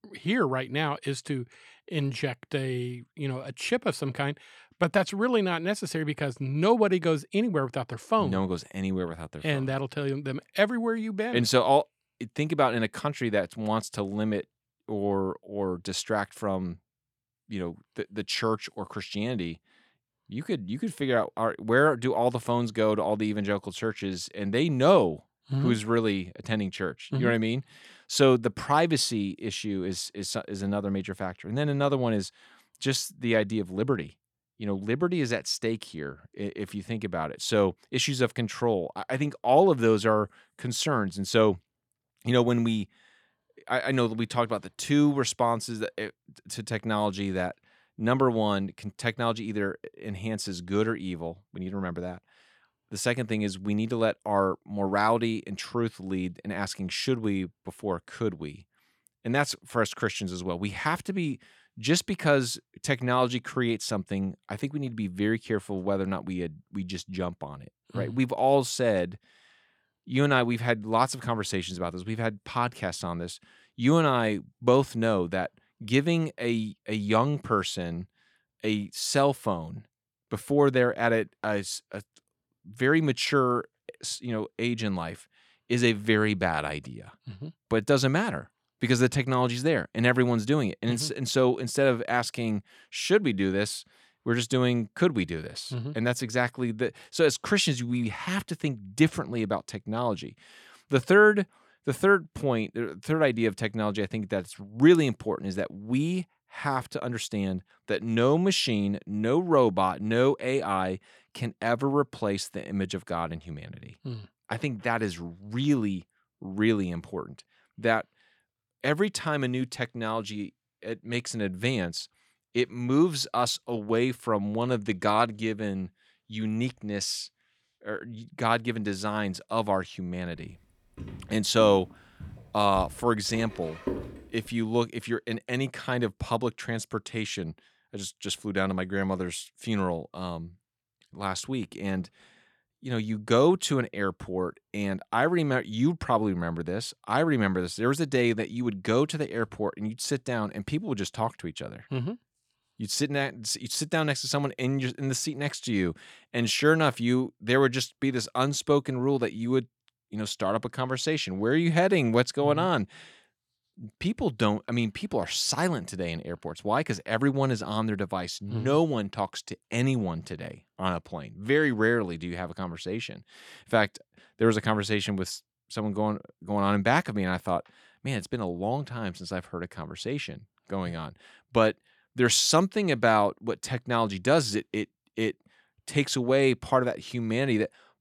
here right now is to inject a, you know, a chip of some kind. But that's really not necessary because nobody goes anywhere without their phone. No one goes anywhere without their and phone, and that'll tell them everywhere you've been. And so, all think about in a country that wants to limit or or distract from, you know, the, the church or Christianity you could you could figure out our, where do all the phones go to all the evangelical churches and they know mm-hmm. who's really attending church mm-hmm. you know what i mean so the privacy issue is, is is another major factor and then another one is just the idea of liberty you know liberty is at stake here if, if you think about it so issues of control I, I think all of those are concerns and so you know when we i, I know that we talked about the two responses that it, to technology that Number one, can technology either enhances good or evil. We need to remember that. The second thing is we need to let our morality and truth lead in asking, should we before could we? And that's for us Christians as well. We have to be, just because technology creates something, I think we need to be very careful whether or not we had, we just jump on it. Right. Mm-hmm. We've all said, you and I, we've had lots of conversations about this. We've had podcasts on this. You and I both know that giving a, a young person a cell phone before they're at a, a a very mature you know age in life is a very bad idea mm-hmm. but it doesn't matter because the technology's there and everyone's doing it and mm-hmm. it's, and so instead of asking should we do this we're just doing could we do this mm-hmm. and that's exactly the so as Christians we have to think differently about technology the third the third point, the third idea of technology, I think that's really important is that we have to understand that no machine, no robot, no AI can ever replace the image of God in humanity. Hmm. I think that is really, really important. That every time a new technology it makes an advance, it moves us away from one of the God given uniqueness or God given designs of our humanity. And so, uh, for example, if you look, if you're in any kind of public transportation, I just just flew down to my grandmother's funeral um, last week, and you know, you go to an airport, and I remember, you probably remember this. I remember this. There was a day that you would go to the airport, and you'd sit down, and people would just talk to each other. Mm-hmm. You'd sit you sit down next to someone in your, in the seat next to you, and sure enough, you there would just be this unspoken rule that you would. You know, start up a conversation. Where are you heading? What's going mm-hmm. on? People don't. I mean, people are silent today in airports. Why? Because everyone is on their device. Mm-hmm. No one talks to anyone today on a plane. Very rarely do you have a conversation. In fact, there was a conversation with someone going going on in back of me, and I thought, man, it's been a long time since I've heard a conversation going on. But there's something about what technology does. Is it it it takes away part of that humanity that.